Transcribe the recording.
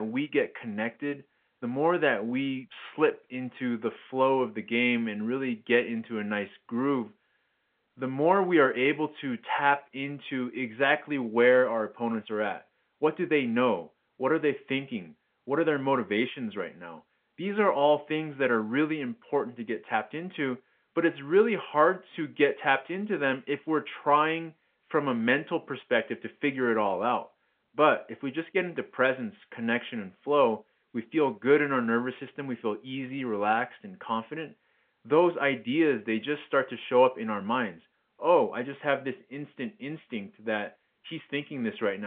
we get connected the more that we Slip into the flow of the game and really get into a nice groove, the more we are able to tap into exactly where our opponents are at. What do they know? What are they thinking? What are their motivations right now? These are all things that are really important to get tapped into, but it's really hard to get tapped into them if we're trying from a mental perspective to figure it all out. But if we just get into presence, connection, and flow, we feel good in our nervous system. We feel easy, relaxed, and confident. Those ideas, they just start to show up in our minds. Oh, I just have this instant instinct that he's thinking this right